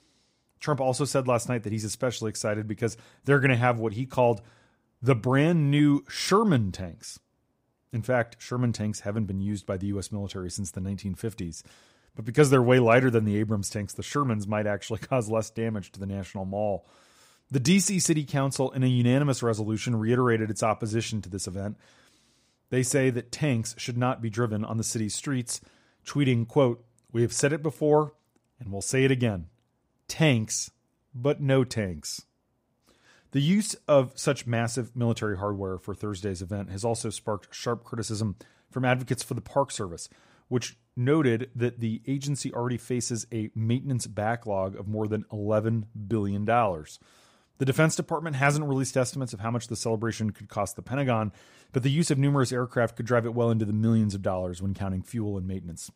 Trump also said last night that he's especially excited because they're going to have what he called the brand new Sherman tanks. In fact, Sherman tanks haven't been used by the U.S. military since the 1950s. But because they're way lighter than the Abrams tanks, the Shermans might actually cause less damage to the National Mall. The D.C. City Council, in a unanimous resolution, reiterated its opposition to this event. They say that tanks should not be driven on the city's streets tweeting quote we have said it before and we'll say it again tanks but no tanks the use of such massive military hardware for Thursday's event has also sparked sharp criticism from advocates for the park service which noted that the agency already faces a maintenance backlog of more than 11 billion dollars the Defense Department hasn't released estimates of how much the celebration could cost the Pentagon, but the use of numerous aircraft could drive it well into the millions of dollars when counting fuel and maintenance.